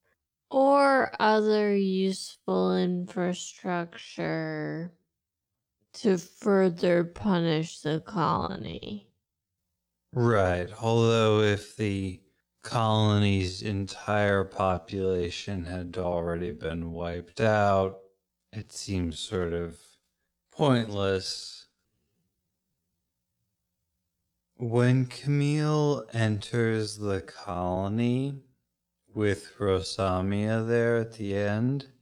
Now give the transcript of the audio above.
Or other useful infrastructure to further punish the colony. Right. Although, if the colony's entire population had already been wiped out, it seems sort of. Pointless. When Camille enters the colony with Rosamia there at the end,